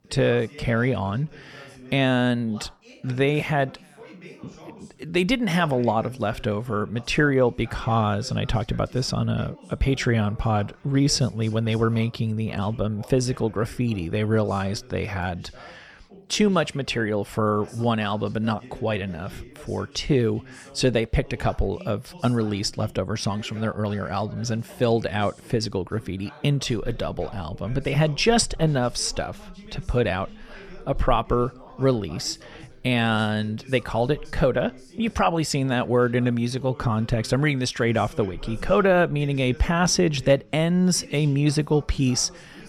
to carry on and they had they didn't have a lot of leftover material because and i talked about this on a, a patreon pod recently when they were making the album physical graffiti they realized they had too much material for one album but not quite enough for two so they picked a couple of unreleased leftover songs from their earlier albums and filled out physical graffiti into a double album but they had just enough stuff to put out a proper release and they called it coda. You've probably seen that word in a musical context. I'm reading this straight off the wiki. Coda meaning a passage that ends a musical piece